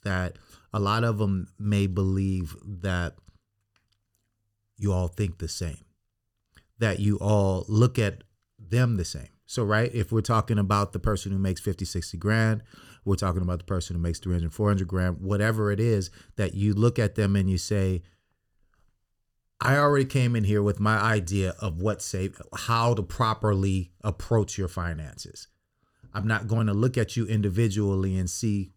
that a lot of them may believe that you all think the same, that you all look at them the same. So, right, if we're talking about the person who makes 50, 60 grand, we're talking about the person who makes 300, 400 grand, whatever it is that you look at them and you say. I already came in here with my idea of what save how to properly approach your finances. I'm not going to look at you individually and see